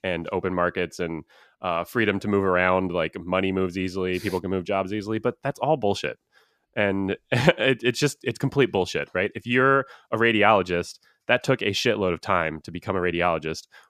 and open markets and uh, freedom to move around. Like money moves easily, people can move jobs easily, but that's all bullshit. And it, it's just it's complete bullshit, right? If you're a radiologist. That took a shitload of time to become a radiologist.